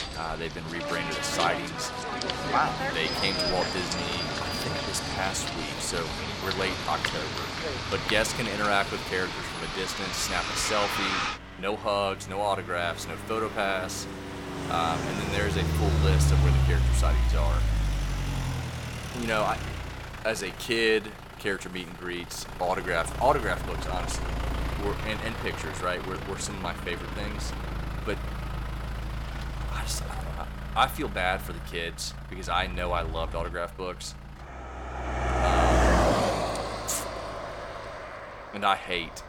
Uh, they've been rebranded as sightings. They came to Walt Disney, I think this past week. So we're late October. But guests can interact with characters from a distance, snap a selfie, no hugs, no autographs, no photo pass. Uh, and then there's a full list of where the character sightings are. You know, I as a kid, character meet and greets, autograph autograph books, honestly, were and, and pictures, right? Were were some of my favorite things. But I just I don't know how I feel bad for the kids because I know I loved autograph books. Um and I hate